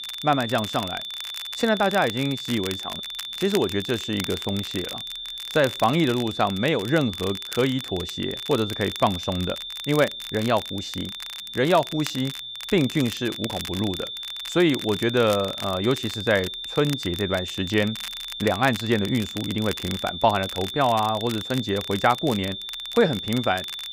慢慢这样上来。现在大家已经习以为常了。其实我觉得这是一个松懈了，在防疫的路上没有任何可以妥协或者是可以放松的，因为人要呼吸，人要呼吸。病菌是无孔不入的，所以我觉得，呃，尤其是在春节这段时间，两岸之间的运输一定会频繁，包含了投票啊，或者春节回家过年会很频繁